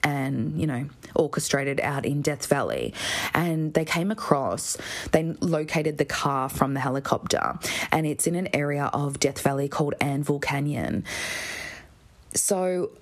and, you know, orchestrated out in Death Valley. And they came across, they located the car from the helicopter and it's in an area of Death Valley called Anvil Canyon. So,